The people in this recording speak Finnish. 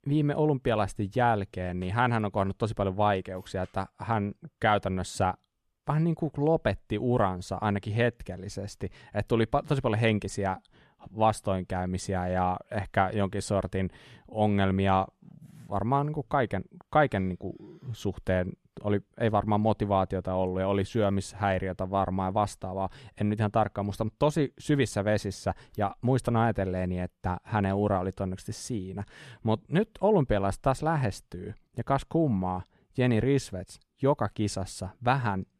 viime olympialaisten jälkeen, niin hän on kohdannut tosi paljon vaikeuksia, että hän käytännössä vähän niin kuin lopetti uransa ainakin hetkellisesti. Et tuli tosi paljon henkisiä vastoinkäymisiä ja ehkä jonkin sortin ongelmia varmaan niin kaiken, kaiken niin suhteen oli, ei varmaan motivaatiota ollut ja oli syömishäiriötä varmaan ja vastaavaa. En nyt ihan tarkkaan muista, mutta tosi syvissä vesissä ja muistan ajatelleeni, että hänen ura oli todennäköisesti siinä. Mutta nyt olympialaiset taas lähestyy ja kas kummaa Jenny Risvets joka kisassa vähän